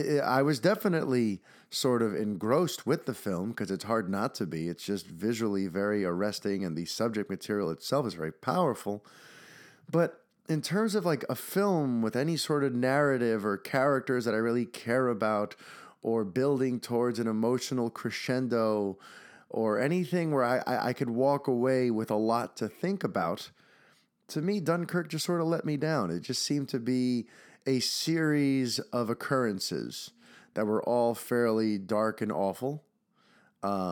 it, I was definitely sort of engrossed with the film because it's hard not to be. It's just visually very arresting, and the subject material itself is very powerful. But. In terms of like a film with any sort of narrative or characters that I really care about or building towards an emotional crescendo or anything where I, I could walk away with a lot to think about, to me, Dunkirk just sort of let me down. It just seemed to be a series of occurrences that were all fairly dark and awful.